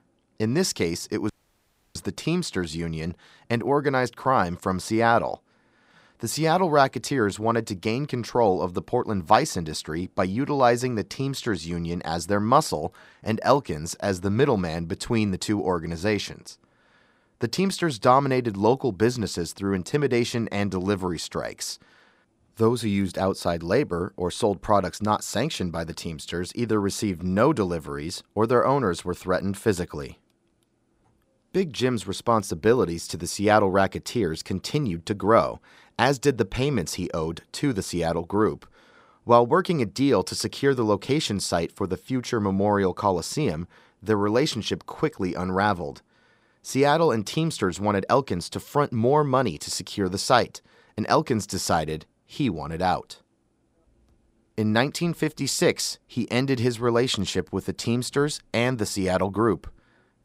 In this case, it was the Teamsters Union and organized crime from Seattle. The Seattle racketeers wanted to gain control of the Portland vice industry by utilizing the Teamsters Union as their muscle and Elkins as the middleman between the two organizations. The Teamsters dominated local businesses through intimidation and delivery strikes. Those who used outside labor or sold products not sanctioned by the Teamsters either received no deliveries or their owners were threatened physically. Big Jim's responsibilities to the Seattle racketeers continued to grow. As did the payments he owed to the Seattle Group. While working a deal to secure the location site for the future Memorial Coliseum, their relationship quickly unraveled. Seattle and Teamsters wanted Elkins to front more money to secure the site, and Elkins decided he wanted out. In 1956, he ended his relationship with the Teamsters and the Seattle Group.